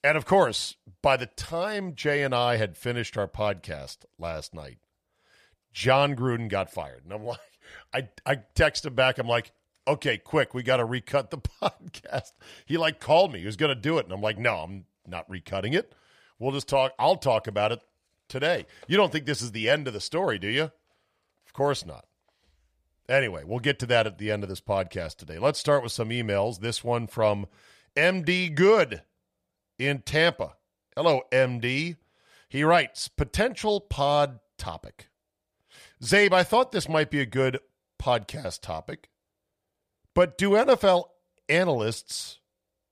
And of course, by the time Jay and I had finished our podcast last night, John Gruden got fired. Number like, I, I text him back. I'm like, okay, quick. We got to recut the podcast. He like called me. He was going to do it. And I'm like, no, I'm not recutting it. We'll just talk. I'll talk about it today. You don't think this is the end of the story, do you? Of course not. Anyway, we'll get to that at the end of this podcast today. Let's start with some emails. This one from MD Good in Tampa. Hello, MD. He writes potential pod topic. Zabe, I thought this might be a good podcast topic, but do NFL analysts